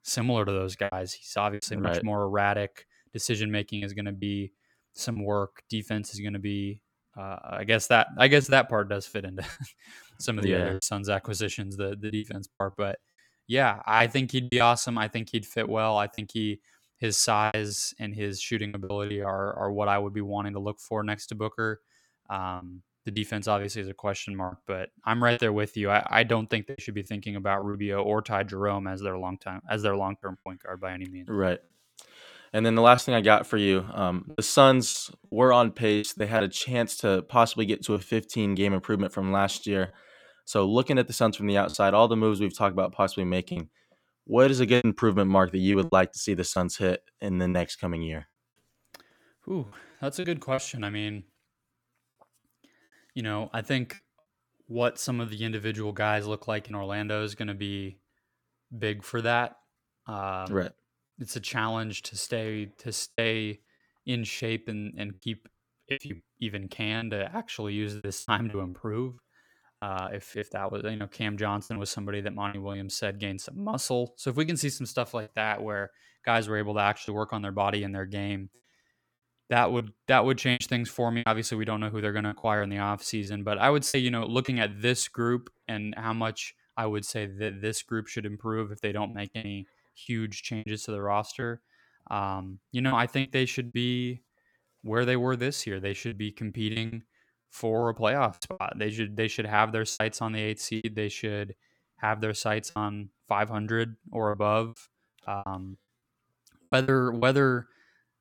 similar to those guys. He's obviously right. much more erratic. Decision making is going to be some work. Defense is going to be. Uh, I guess that I guess that part does fit into some of the yeah. other Suns acquisitions, the the defense part. But yeah, I think he'd be awesome. I think he'd fit well. I think he. His size and his shooting ability are are what I would be wanting to look for next to Booker. Um, the defense obviously is a question mark, but I'm right there with you. I, I don't think they should be thinking about Rubio or Ty Jerome as their long time as their long term point guard by any means. Right. And then the last thing I got for you, um, the Suns were on pace. They had a chance to possibly get to a 15 game improvement from last year. So looking at the Suns from the outside, all the moves we've talked about possibly making what is a good improvement mark that you would like to see the suns hit in the next coming year Ooh, that's a good question i mean you know i think what some of the individual guys look like in orlando is going to be big for that um, right. it's a challenge to stay to stay in shape and, and keep if you even can to actually use this time to improve uh, if if that was you know Cam Johnson was somebody that Monty Williams said gained some muscle. So if we can see some stuff like that where guys were able to actually work on their body and their game, that would that would change things for me. Obviously, we don't know who they're going to acquire in the off season, but I would say you know looking at this group and how much I would say that this group should improve if they don't make any huge changes to the roster. Um, You know I think they should be where they were this year. They should be competing for a playoff spot. They should they should have their sights on the 8th seed. They should have their sights on 500 or above. Um whether whether